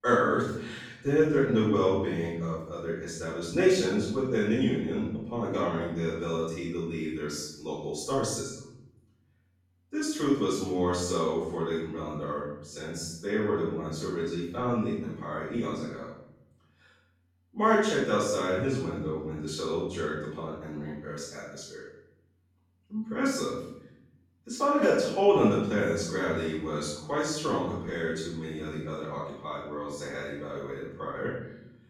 Earth, they had threatened the well being of other established nations within the Union upon garnering the ability to leave their local star system. This truth was more so for the Relandar, since they were the ones who originally found the Empire eons ago. Mar checked outside his window when the shuttle jerked upon entering Earth's atmosphere. Impressive. His father had told them the planet's gravity was quite strong compared to many of the other occupied worlds they had evaluated prior.